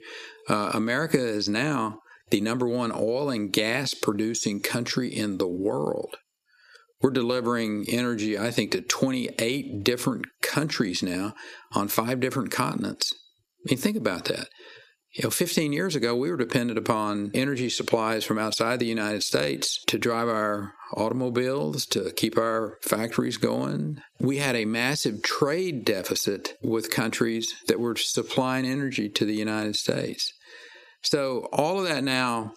uh, America is now the number one oil and gas producing country in the world. We're delivering energy, I think, to 28 different countries now on five different continents. I mean, think about that. You know, 15 years ago, we were dependent upon energy supplies from outside the United States to drive our. Automobiles to keep our factories going. We had a massive trade deficit with countries that were supplying energy to the United States. So all of that now